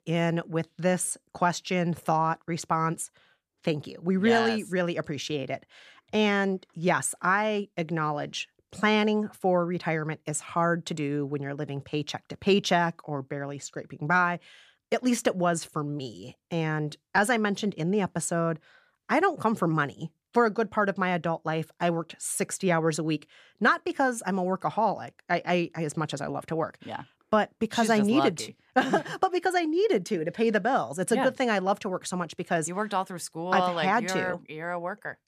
in with this question, thought, response, thank you. We really yes. really appreciate it. And yes, I acknowledge planning for retirement is hard to do when you're living paycheck to paycheck or barely scraping by. At least it was for me, and as I mentioned in the episode, I don't come for money. For a good part of my adult life, I worked sixty hours a week, not because I'm a workaholic—I I, I, as much as I love to work—but Yeah. But because She's I needed lucky. to. but because I needed to to pay the bills. It's a yeah. good thing I love to work so much because you worked all through school. i like had you're, to. You're a worker.